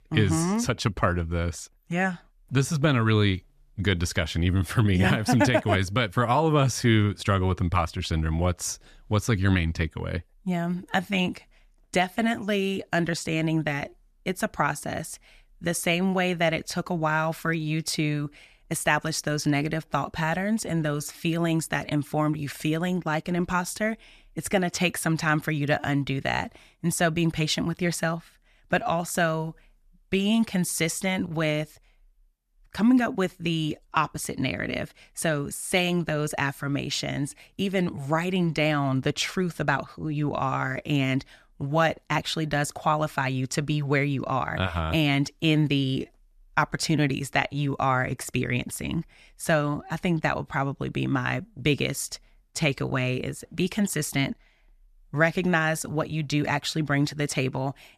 is such a part of this yeah this has been a really good discussion even for me yeah. i have some takeaways but for all of us who struggle with imposter syndrome what's what's like your main takeaway yeah i think definitely understanding that It's a process. The same way that it took a while for you to establish those negative thought patterns and those feelings that informed you feeling like an imposter, it's going to take some time for you to undo that. And so, being patient with yourself, but also being consistent with coming up with the opposite narrative. So, saying those affirmations, even writing down the truth about who you are and what actually does qualify you to be where you are uh-huh. and in the opportunities that you are experiencing so i think that would probably be my biggest takeaway is be consistent recognize what you do actually bring to the table